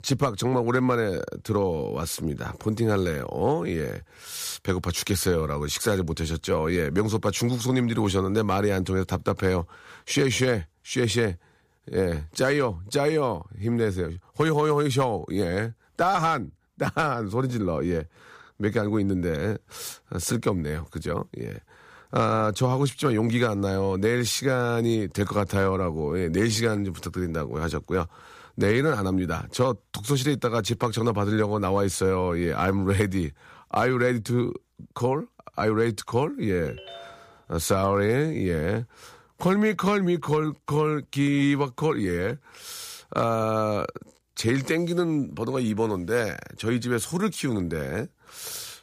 집학 정말 오랜만에 들어왔습니다. 폰팅할래요 어? 예. 배고파 죽겠어요라고 식사하지 못하셨죠. 예. 명오빠 중국 손님들이 오셨는데 말이 안 통해서 답답해요. 쉬에 쉬에. 쉬에 쉬에. 예. 짜요. 짜요. 힘내세요. 호이 호이 호이쇼. 예. 따한. 따한 소리 질러. 예. 몇개 알고 있는데, 쓸게 없네요. 그죠? 예. 아, 저 하고 싶지만 용기가 안 나요. 내일 시간이 될것 같아요. 라고. 예, 내일 시간 좀 부탁드린다고 하셨고요. 내일은 안 합니다. 저 독서실에 있다가 집학 전화 받으려고 나와 있어요. 예, I'm ready. Are you ready to call? Are you ready to call? 예. Uh, sorry. 예. Call me, call me, call, call, give a call. 예. 아, 제일 땡기는 번호가 2번호인데, 저희 집에 소를 키우는데,